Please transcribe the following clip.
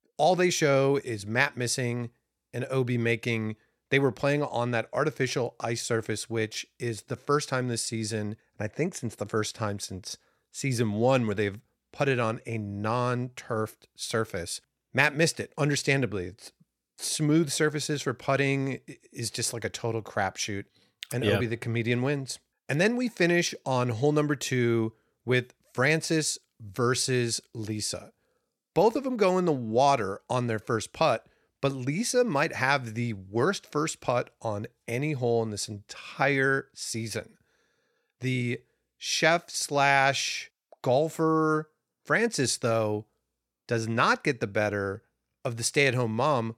All they show is Matt missing. And Obi making they were playing on that artificial ice surface, which is the first time this season, and I think since the first time since season one, where they've put it on a non-turfed surface. Matt missed it, understandably. It's smooth surfaces for putting is just like a total crapshoot. And yeah. Obi the comedian wins. And then we finish on hole number two with Francis versus Lisa. Both of them go in the water on their first putt but lisa might have the worst first putt on any hole in this entire season the chef slash golfer francis though does not get the better of the stay-at-home mom